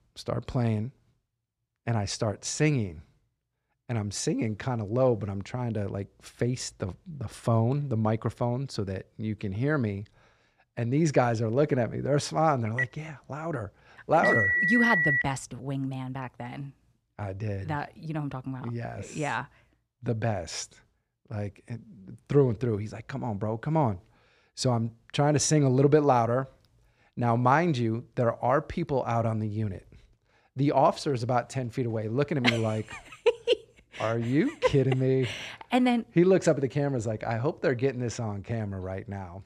start playing and I start singing. And I'm singing kind of low, but I'm trying to like face the the phone, the microphone, so that you can hear me. And these guys are looking at me. They're smiling. They're like, yeah, louder. Louder. You, you had the best wingman back then. I did. That you know who I'm talking about? Yes. Yeah. The best. Like and through and through. He's like, come on, bro, come on. So I'm trying to sing a little bit louder. Now, mind you, there are people out on the unit. The officer is about 10 feet away, looking at me like Are you kidding me? and then he looks up at the cameras like, I hope they're getting this on camera right now.